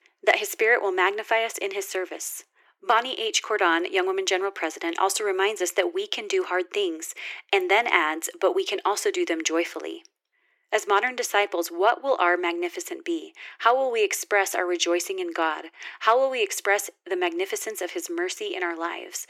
that his spirit will magnify us in his service. Bonnie H. Cordon, young woman general president, also reminds us that we can do hard things and then adds, but we can also do them joyfully. As modern disciples, what will our magnificent be? How will we express our rejoicing in God? How will we express the magnificence of his mercy in our lives?